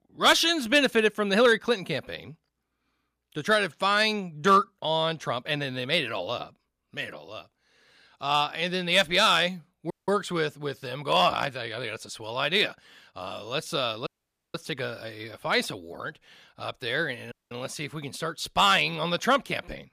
Russians benefited from the Hillary Clinton campaign to try to find dirt on Trump, and then they made it all up, made it all up, uh, and then the FBI. Works with with them. Go, oh, I, I, I think that's a swell idea. Uh, let's uh, let's take a, a FISA warrant up there, and, and let's see if we can start spying on the Trump campaign.